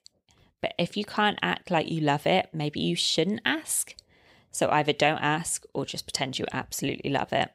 But if you can't act like you love it, maybe you shouldn't ask. So either don't ask or just pretend you absolutely love it.